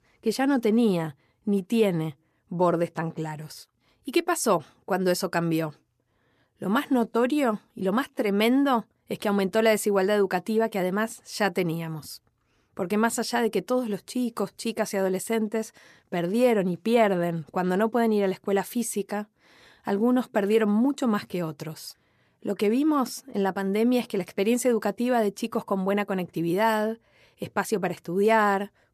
que ya no tenía ni tiene bordes tan claros. ¿Y qué pasó cuando eso cambió? Lo más notorio y lo más tremendo es que aumentó la desigualdad educativa que además ya teníamos. Porque más allá de que todos los chicos, chicas y adolescentes perdieron y pierden cuando no pueden ir a la escuela física, algunos perdieron mucho más que otros. Lo que vimos en la pandemia es que la experiencia educativa de chicos con buena conectividad, espacio para estudiar,